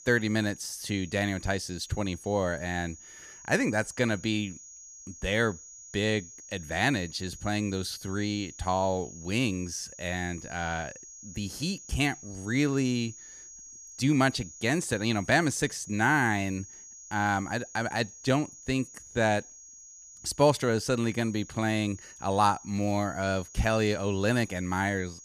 30 minutes to daniel tyce's 24 and i think that's going to be their big advantage is playing those three tall wings and uh, the heat can't really do much against it you know bama 6-9 um, I, I, I don't think that Spolstra is suddenly gonna be playing a lot more of Kelly O'Linick and Myers